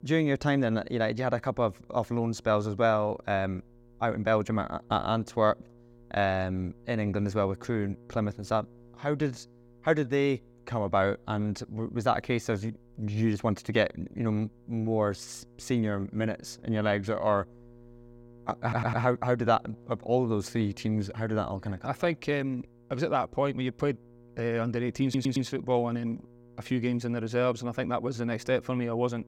During your time, then you you had a couple of off loan spells as well, um, out in Belgium at Antwerp, um, in England as well with Crewe, and Plymouth, and so How did how did they come about, and was that a case of you, you just wanted to get you know more senior minutes in your legs, or, or how, how did that of all of those three teams? How did that all kind of? Come I think um, I was at that point where you played uh, under 18s football and then a few games in the reserves, and I think that was the next step for me. I wasn't.